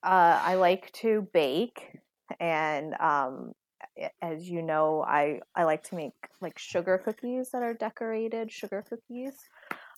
i like to bake and um as you know i i like to make like sugar cookies that are decorated sugar cookies